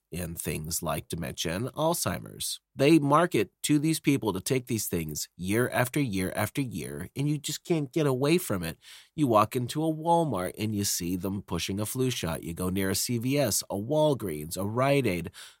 in things like dementia and Alzheimer's. They market to these people to take these things year after year after year, and you just can't get away from it. You walk into a Walmart and you see them pushing a flu shot. You go near a CVS, a Walgreens, a Rite Aid.